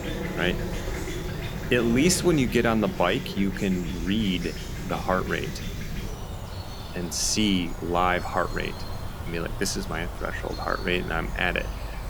right? At least when you get on the bike, you can read the heart rate. And see live heart rate and be like, this is my threshold heart rate and I'm at it.